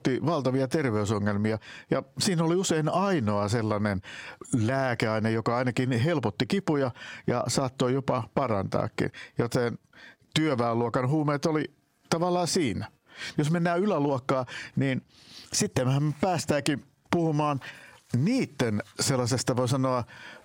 valtavia terveysongelmia. Ja siinä oli usein ainoa sellainen lääkeaine, joka ainakin helpotti kipuja ja saattoi jopa parantaakin. Joten työväenluokan huumeet oli tavallaan siinä. Jos mennään yläluokkaa, niin sitten me päästäänkin puhumaan niiden sellaisesta, voi sanoa,